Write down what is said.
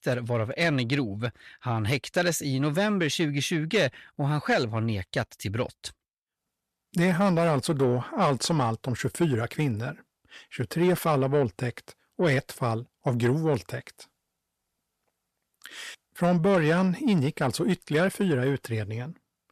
varav en grov. Han häktades i november 2020 och han själv har nekat till brott. Det handlar alltså då allt som allt om 24 kvinnor. 23 fall av våldtäkt och ett fall av grov våldtäkt. Från början ingick alltså ytterligare fyra i utredningen,